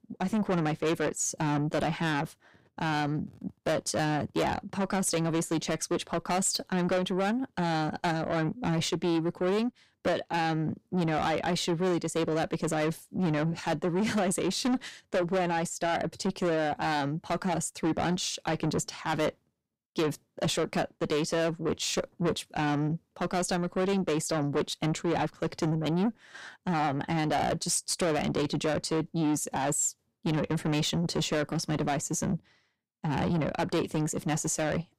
i think one of my favorites um that i have um but uh yeah podcasting obviously checks which podcast i'm going to run uh, uh or I'm, i should be recording but um you know i i should really disable that because i've you know had the realization that when i start a particular um, podcast through bunch i can just have it Give a shortcut the data of which which um, podcast I'm recording based on which entry I've clicked in the menu, um, and uh, just store that in data jar to use as you know information to share across my devices and uh, you know update things if necessary.